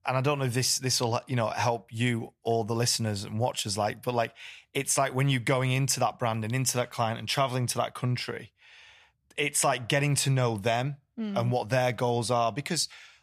and i don't know if this this will you know help you or the listeners and watchers like but like it's like when you're going into that brand and into that client and traveling to that country it's like getting to know them mm. and what their goals are. Because,